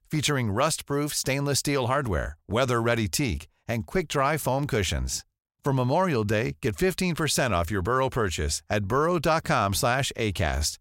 featuring rust-proof stainless steel hardware, weather-ready teak, and quick-dry foam cushions. For Memorial Day, get 15% off your Burrow purchase at burrow.com slash acast